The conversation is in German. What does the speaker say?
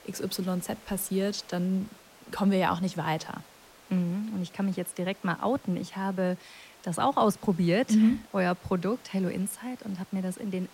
XYZ passiert, dann kommen wir ja auch nicht weiter. Mhm. Und ich kann mich jetzt direkt mal outen. Ich habe das auch ausprobiert, mhm. euer Produkt Hello Insight, und habe mir das in den